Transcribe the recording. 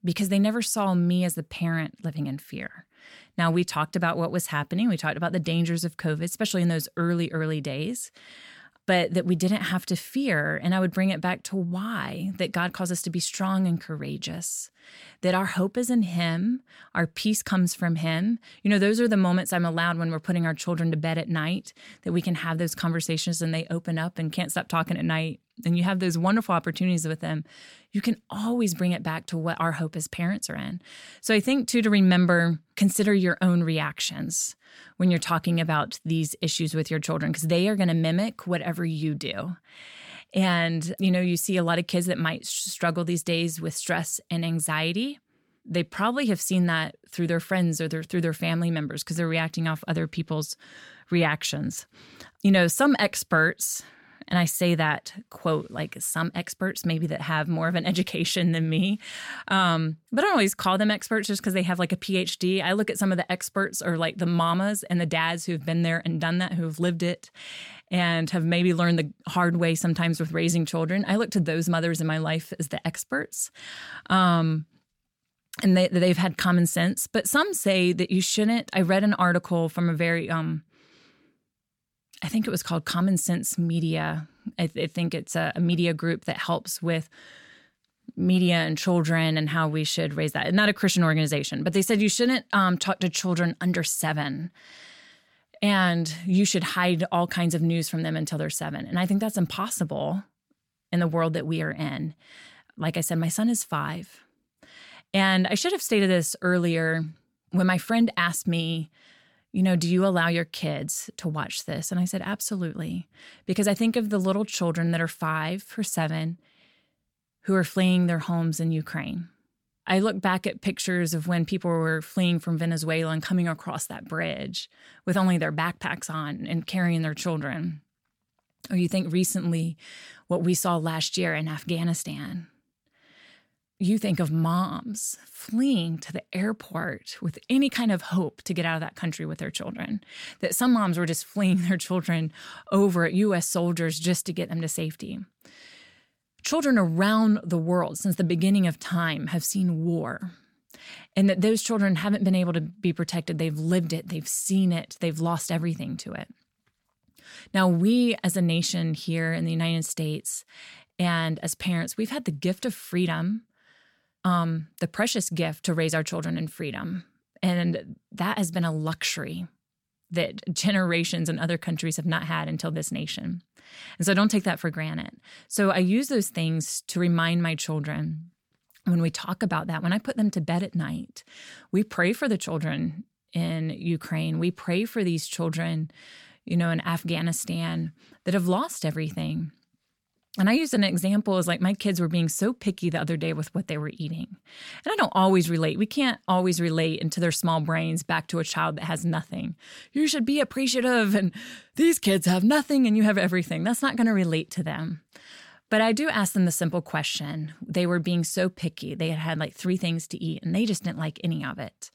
because they never saw me as the parent living in fear. Now, we talked about what was happening. We talked about the dangers of COVID, especially in those early, early days, but that we didn't have to fear. And I would bring it back to why that God calls us to be strong and courageous, that our hope is in Him, our peace comes from Him. You know, those are the moments I'm allowed when we're putting our children to bed at night that we can have those conversations and they open up and can't stop talking at night and you have those wonderful opportunities with them you can always bring it back to what our hope as parents are in so i think too to remember consider your own reactions when you're talking about these issues with your children because they are going to mimic whatever you do and you know you see a lot of kids that might struggle these days with stress and anxiety they probably have seen that through their friends or their through their family members because they're reacting off other people's reactions you know some experts and I say that, quote, like some experts, maybe that have more of an education than me. Um, but I don't always call them experts just because they have like a PhD. I look at some of the experts or like the mamas and the dads who've been there and done that, who've lived it and have maybe learned the hard way sometimes with raising children. I look to those mothers in my life as the experts. Um, and they, they've had common sense. But some say that you shouldn't. I read an article from a very. Um, I think it was called Common Sense Media. I, th- I think it's a, a media group that helps with media and children and how we should raise that. And not a Christian organization, but they said you shouldn't um, talk to children under seven and you should hide all kinds of news from them until they're seven. And I think that's impossible in the world that we are in. Like I said, my son is five. And I should have stated this earlier when my friend asked me, you know, do you allow your kids to watch this? And I said, absolutely. Because I think of the little children that are five or seven who are fleeing their homes in Ukraine. I look back at pictures of when people were fleeing from Venezuela and coming across that bridge with only their backpacks on and carrying their children. Or you think recently, what we saw last year in Afghanistan. You think of moms fleeing to the airport with any kind of hope to get out of that country with their children. That some moms were just fleeing their children over at US soldiers just to get them to safety. Children around the world since the beginning of time have seen war, and that those children haven't been able to be protected. They've lived it, they've seen it, they've lost everything to it. Now, we as a nation here in the United States and as parents, we've had the gift of freedom. Um, the precious gift to raise our children in freedom. And that has been a luxury that generations in other countries have not had until this nation. And so I don't take that for granted. So I use those things to remind my children when we talk about that, when I put them to bed at night, we pray for the children in Ukraine, we pray for these children, you know, in Afghanistan that have lost everything and i use an example is like my kids were being so picky the other day with what they were eating and i don't always relate we can't always relate into their small brains back to a child that has nothing you should be appreciative and these kids have nothing and you have everything that's not going to relate to them but i do ask them the simple question they were being so picky they had had like three things to eat and they just didn't like any of it